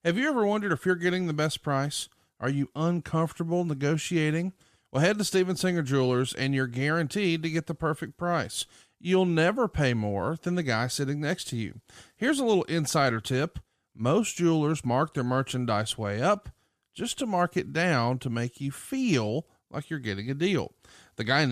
Have you ever wondered if you're getting the best price? Are you uncomfortable negotiating? Well, head to Steven Singer Jewelers and you're guaranteed to get the perfect price. You'll never pay more than the guy sitting next to you. Here's a little insider tip most jewelers mark their merchandise way up just to mark it down to make you feel like you're getting a deal. The guy